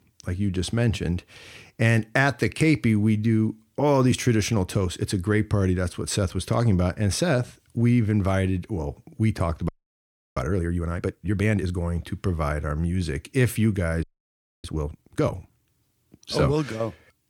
like you just mentioned. And at the KP, we do. All these traditional toasts. It's a great party. That's what Seth was talking about. And Seth, we've invited, well, we talked about it earlier, you and I, but your band is going to provide our music if you guys will go. So, oh, we'll go.